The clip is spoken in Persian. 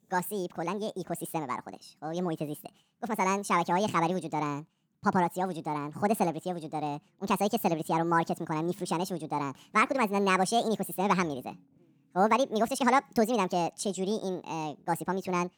گاسیپ کلا یه ایکوسیستمه برای خودش خب یه محیط زیسته گفت مثلا شبکه های خبری وجود دارن پاپاراتی ها وجود دارن خود سلبریتی وجود داره اون کسایی که سلبریتی‌ها رو مارکت میکنن میفروشنش وجود دارن و هر کدوم از اینا نباشه این اکوسیستم به هم میریزه خب ولی میگفتش که حالا توضیح میدم که چه این گاسیپ ها میتونن